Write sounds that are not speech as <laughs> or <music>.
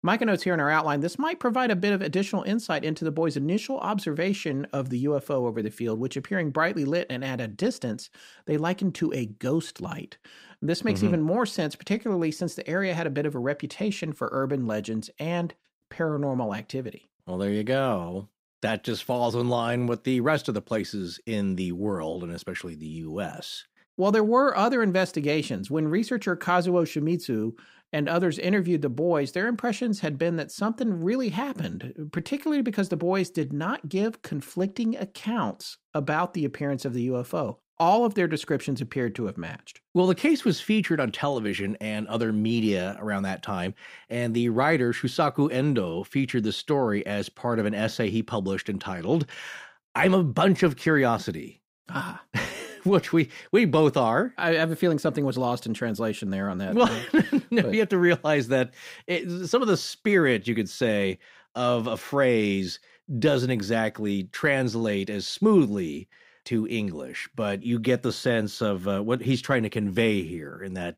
Micah notes here in our outline this might provide a bit of additional insight into the boys' initial observation of the UFO over the field, which, appearing brightly lit and at a distance, they likened to a ghost light. This makes mm-hmm. even more sense, particularly since the area had a bit of a reputation for urban legends and paranormal activity. Well, there you go. That just falls in line with the rest of the places in the world, and especially the U.S. While there were other investigations, when researcher Kazuo Shimizu and others interviewed the boys, their impressions had been that something really happened, particularly because the boys did not give conflicting accounts about the appearance of the UFO. All of their descriptions appeared to have matched. Well, the case was featured on television and other media around that time, and the writer Shusaku Endo featured the story as part of an essay he published entitled I'm a bunch of curiosity. Ah. Which we we both are. I have a feeling something was lost in translation there on that. Well, <laughs> no, but. you have to realize that it, some of the spirit, you could say, of a phrase doesn't exactly translate as smoothly to English but you get the sense of uh, what he's trying to convey here in that